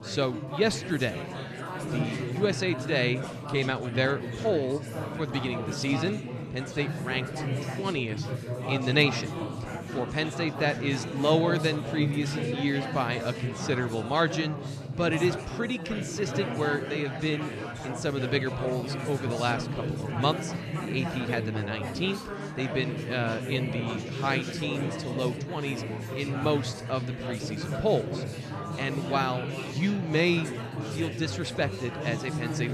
So, yesterday, the USA Today came out with their poll for the beginning of the season. Penn State ranked 20th in the nation. For Penn State, that is lower than previous years by a considerable margin, but it is pretty consistent where they have been in some of the bigger polls over the last couple of months. The AP had them in 19th. They've been uh, in the high teens to low 20s in most of the preseason polls. And while you may feel disrespected as a Penn